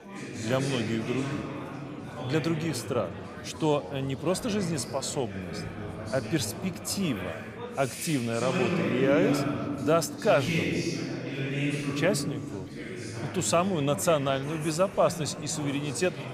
для многих других, для других стран, что не просто жизнеспособность, а перспектива активной работы в ЕАС даст каждому. Участнику ну, ту самую национальную безопасность и суверенитет